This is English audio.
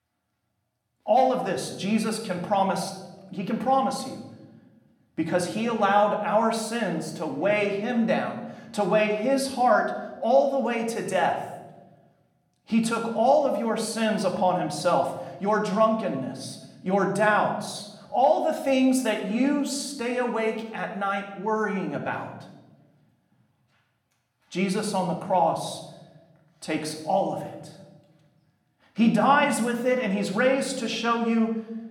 All of this, Jesus can promise, He can promise you. Because he allowed our sins to weigh him down, to weigh his heart all the way to death. He took all of your sins upon himself, your drunkenness, your doubts, all the things that you stay awake at night worrying about. Jesus on the cross takes all of it. He dies with it, and he's raised to show you